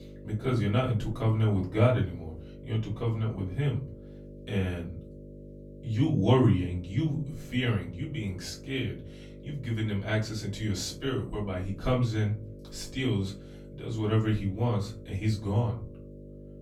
Because you're not into covenant with God anymore. You're into covenant with him, and. You worrying, you fearing, you being scared. You've given them access into your spirit, whereby he comes in, steals, does whatever he wants, and he's gone.